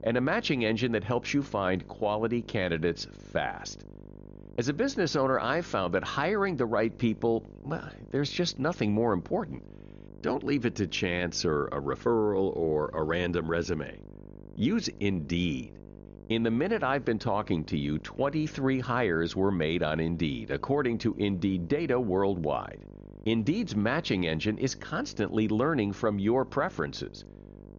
and a matching engine that helps you find quality candidates fast. As a business owner, I've found that hiring the right people. Well, there's just nothing more important. Don't leave it to chance or a referral or a random resume. Use Indeed. In the minute I've been talking to you, 23 hires were made on Indeed, according to Indeed data worldwide. Indeed's matching engine is constantly learning from your preferences,